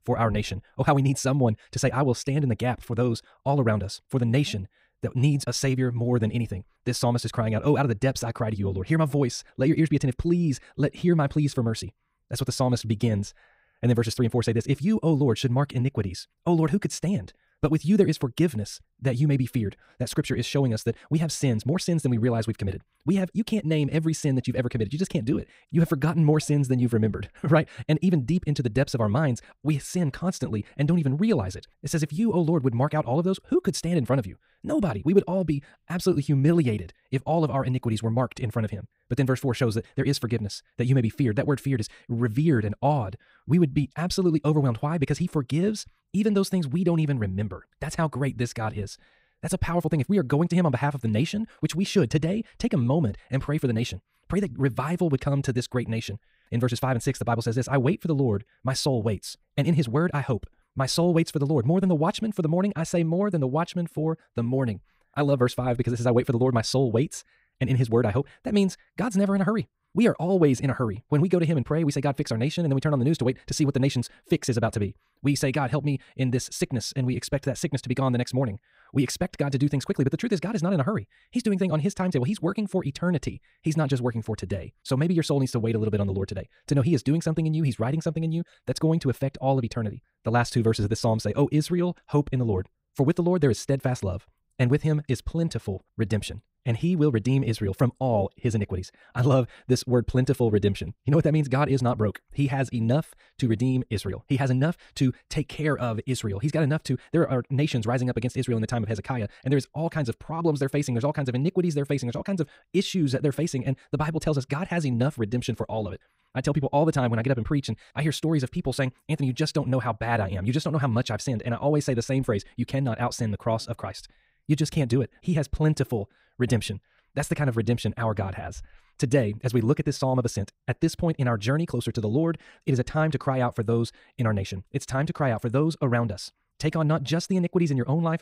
for our nation. Oh, how we need someone to say I will stand in the gap for those all around us, for the nation that needs a savior more than anything. This psalmist is crying out, "Oh, out of the depths I cry to you, O Lord. Hear my voice. Let your ears be attentive. Please let hear my pleas for mercy." That's what the psalmist begins. And then verses 3 and 4 say this, "If you, O Lord, should mark iniquities, O Lord, who could stand?" but with you there is forgiveness that you may be feared that scripture is showing us that we have sins more sins than we realize we've committed we have you can't name every sin that you've ever committed you just can't do it you have forgotten more sins than you've remembered right. and even deep into the depths of our minds we sin constantly and don't even realize it it says if you o lord would mark out all of those who could stand in front of you. Nobody. We would all be absolutely humiliated if all of our iniquities were marked in front of him. But then verse 4 shows that there is forgiveness, that you may be feared. That word feared is revered and awed. We would be absolutely overwhelmed. Why? Because he forgives even those things we don't even remember. That's how great this God is. That's a powerful thing. If we are going to him on behalf of the nation, which we should today, take a moment and pray for the nation. Pray that revival would come to this great nation. In verses five and six, the Bible says this I wait for the Lord, my soul waits. And in his word I hope. My soul waits for the Lord. More than the watchman for the morning, I say, more than the watchman for the morning. I love verse 5 because it says, I wait for the Lord, my soul waits, and in his word I hope. That means God's never in a hurry. We are always in a hurry. When we go to him and pray, we say, God, fix our nation, and then we turn on the news to wait to see what the nation's fix is about to be. We say, God, help me in this sickness, and we expect that sickness to be gone the next morning. We expect God to do things quickly, but the truth is, God is not in a hurry he's doing thing on his timetable he's working for eternity he's not just working for today so maybe your soul needs to wait a little bit on the lord today to know he is doing something in you he's writing something in you that's going to affect all of eternity. the last two verses of this psalm say o israel hope in the lord for with the lord there is steadfast love and with him is plentiful redemption. And he will redeem Israel from all his iniquities. I love this word, plentiful redemption. You know what that means? God is not broke. He has enough to redeem Israel, He has enough to take care of Israel. He's got enough to, there are nations rising up against Israel in the time of Hezekiah, and there is all kinds of problems they're facing, there's all kinds of iniquities they're facing, there's all kinds of issues that they're facing and the bible tells us god has enough redemption for all of it i tell people all the time when i get up and preach and i hear stories of people saying anthony you just don't know how bad i am you just don't know how much i've sinned and i always say the same phrase you cannot out the cross of christ you just can't do it he has plentiful redemption that's the kind of redemption our god has Today, as we look at this Psalm of Ascent, at this point in our journey closer to the Lord, it is a time to cry out for those in our nation. It's time to cry out for those around us. Take on not just the iniquities in your own life,